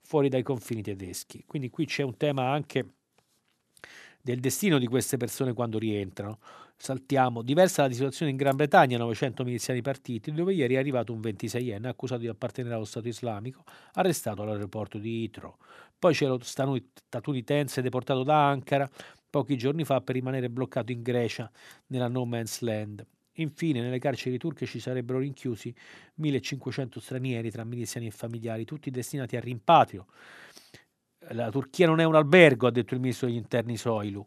fuori dai confini tedeschi. Quindi qui c'è un tema anche del destino di queste persone quando rientrano. Saltiamo, diversa la situazione in Gran Bretagna, 900 miliziani partiti, dove ieri è arrivato un 26enne accusato di appartenere allo Stato islamico, arrestato all'aeroporto di ITRO. Poi c'era statunitense deportato da Ankara pochi giorni fa per rimanere bloccato in Grecia, nella no man's land. Infine, nelle carceri turche ci sarebbero rinchiusi 1500 stranieri tra miliziani e familiari, tutti destinati al rimpatrio. La Turchia non è un albergo, ha detto il ministro degli interni Soilu,